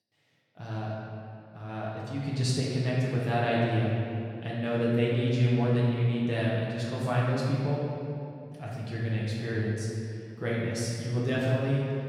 uh, uh, if you can just stay connected with that idea and know that they need you more than you need them and just go find those people, I think you're going to experience greatness. You will definitely.